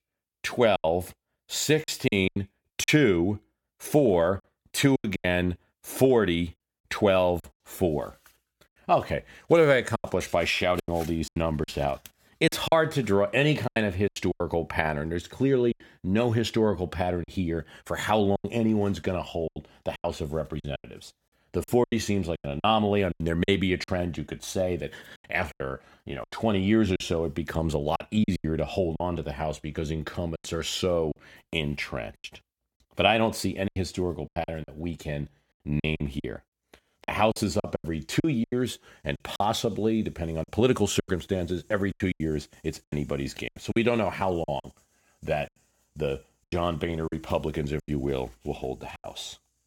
12, 16, 2, four, two again. 40 12 4. Okay, what have I accomplished by shouting all these numbers out? It's hard to draw any kind of historical pattern. There's clearly no historical pattern here for how long anyone's going to hold the House of Representatives. The 40 seems like an anomaly. I mean, there may be a trend you could say that after, you know, 20 years or so it becomes a lot easier to hold on to the house because incumbents are so entrenched. But I don't see any historical pattern that we can Name here. The House is up every two years, and possibly, depending on political circumstances, every two years it's anybody's game. So we don't know how long that the John Boehner Republicans, if you will, will hold the House.